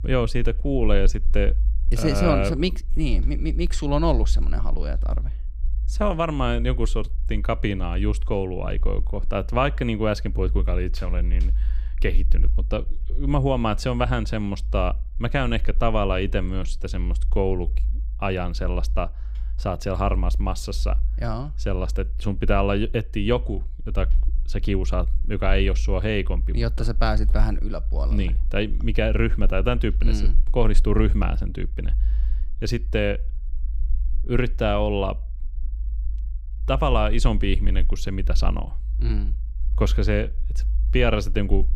joo, siitä kuulee ja sitten... miksi sulla on ollut semmoinen halu ja tarve? Se on varmaan joku sortin kapinaa just kouluaikojen kohtaan. Että vaikka niin kuin äsken puhuit, kuinka itse olen niin kehittynyt, mutta mä huomaan, että se on vähän semmoista, mä käyn ehkä tavallaan itse myös sitä semmoista kouluajan sellaista, sä oot siellä harmaassa massassa joo. sellaista, että sun pitää olla etsiä joku, jota sä kiusaat, joka ei ole sua heikompi. Jotta sä pääsit vähän yläpuolelle. Niin, tai mikä ryhmä tai jotain tyyppinen. Mm. Se kohdistuu ryhmään sen tyyppinen. Ja sitten yrittää olla tavallaan isompi ihminen kuin se, mitä sanoo. Mm. Koska se, että sä